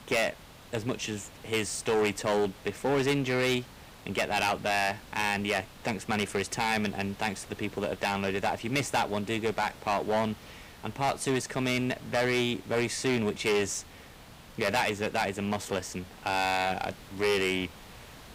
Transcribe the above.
get as much of his story told before his injury and get that out there. And yeah, thanks, Manny, for his time, and, and thanks to the people that have downloaded that. If you missed that one, do go back, part one, and part two is coming very, very soon. Which is, yeah, that is a, that is a must listen. Uh, really